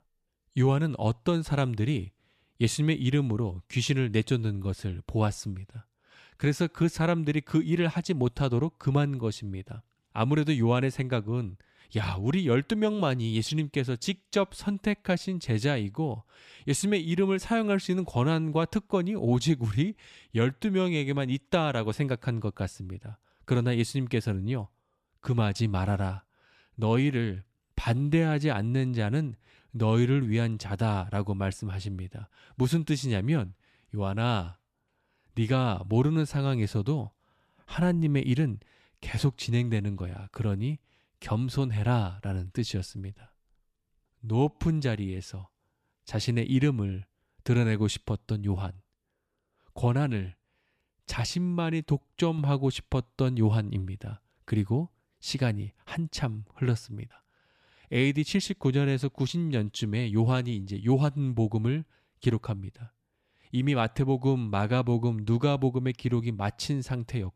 요한은 어떤 사람들이 예수님의 이름으로 귀신을 내쫓는 것을 보았습니다. 그래서 그 사람들이 그 일을 하지 못하도록 금한 것입니다. 아무래도 요한의 생각은, 야, 우리 12명만이 예수님께서 직접 선택하신 제자이고, 예수님의 이름을 사용할 수 있는 권한과 특권이 오직 우리 12명에게만 있다 라고 생각한 것 같습니다. 그러나 예수님께서는요, 금하지 말아라. 너희를 반대하지 않는 자는 너희를 위한 자다 라고 말씀하십니다. 무슨 뜻이냐면, 요한아, 네가 모르는 상황에서도 하나님의 일은 계속 진행되는 거야. 그러니 겸손해라. 라는 뜻이었습니다. 높은 자리에서 자신의 이름을 드러내고 싶었던 요한. 권한을 자신만이 독점하고 싶었던 요한입니다. 그리고 시간이 한참 흘렀습니다. AD 79년에서 90년쯤에 요한이 이제 요한복음을 기록합니다. 이미 마태복음, 마가복음, 누가복음의 기록이 마친